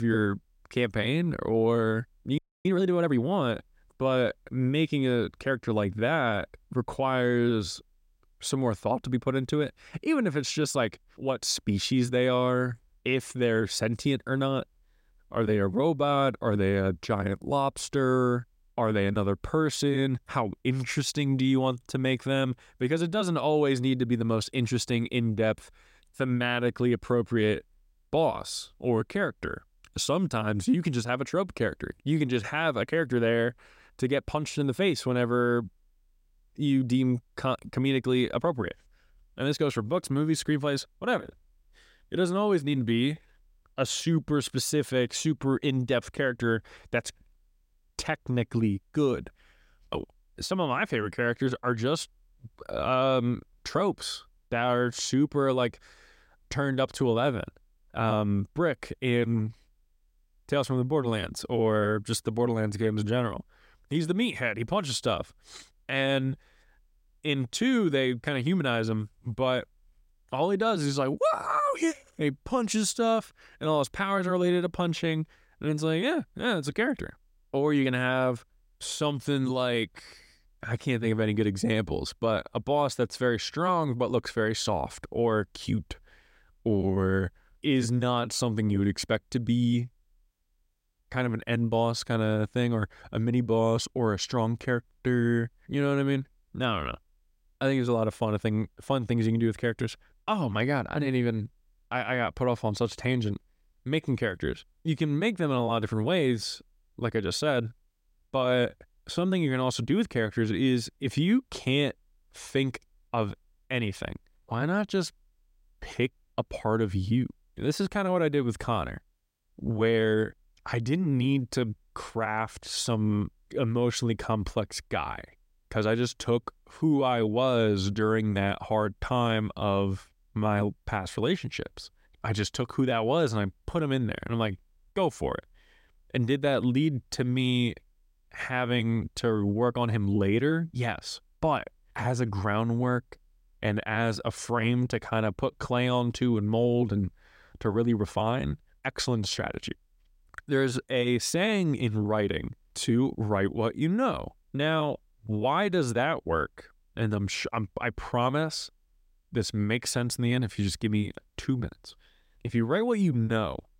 your campaign or you can really do whatever you want. but making a character like that requires some more thought to be put into it. even if it's just like what species they are, if they're sentient or not, are they a robot? Are they a giant lobster? Are they another person? How interesting do you want to make them? Because it doesn't always need to be the most interesting, in depth, thematically appropriate boss or character. Sometimes you can just have a trope character. You can just have a character there to get punched in the face whenever you deem co- comedically appropriate. And this goes for books, movies, screenplays, whatever. It doesn't always need to be a super specific, super in depth character that's. Technically good. Oh, some of my favorite characters are just um tropes that are super like turned up to 11. Um, Brick in Tales from the Borderlands or just the Borderlands games in general. He's the meathead. He punches stuff. And in two, they kind of humanize him, but all he does is he's like, wow, yeah. he punches stuff and all his powers are related to punching. And it's like, yeah, yeah, it's a character. Or you're going to have something like, I can't think of any good examples, but a boss that's very strong, but looks very soft or cute or is not something you would expect to be kind of an end boss kind of thing or a mini boss or a strong character. You know what I mean? No, no, no. I think there's a lot of fun, think, fun things you can do with characters. Oh my God, I didn't even, I, I got put off on such a tangent making characters. You can make them in a lot of different ways like i just said but something you can also do with characters is if you can't think of anything why not just pick a part of you this is kind of what i did with connor where i didn't need to craft some emotionally complex guy cuz i just took who i was during that hard time of my past relationships i just took who that was and i put him in there and i'm like go for it and did that lead to me having to work on him later? Yes. But as a groundwork and as a frame to kind of put clay onto and mold and to really refine, excellent strategy. There's a saying in writing to write what you know. Now, why does that work? And I'm sh- I'm, I promise this makes sense in the end if you just give me two minutes. If you write what you know,